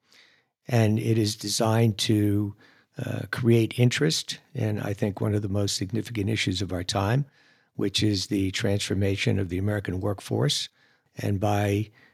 and it is designed to uh, create interest in, I think, one of the most significant issues of our time, which is the transformation of the American workforce. And by